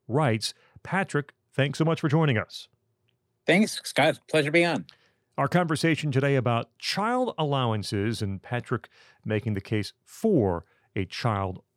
Patrick, thanks so much for joining us. Thanks, Scott. Pleasure to be on. Our conversation today about child allowances and Patrick making the case for a child